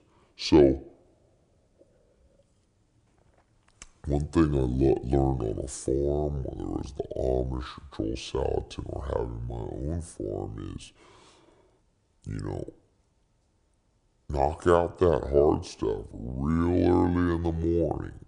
So, one thing I learned on a farm, whether it was the Amish or Joel Salatin or having my own farm, is, you know, Knock out that hard stuff real early in the morning.